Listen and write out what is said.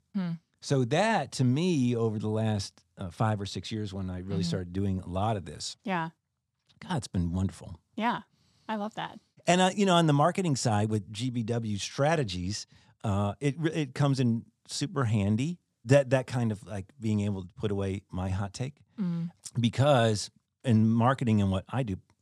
mm-hmm. So that, to me, over the last uh, five or six years when I really mm. started doing a lot of this, yeah, God, it's been wonderful. Yeah, I love that. And uh, you know, on the marketing side, with GBW strategies, uh, it it comes in super handy that that kind of like being able to put away my hot take mm. because in marketing and what I do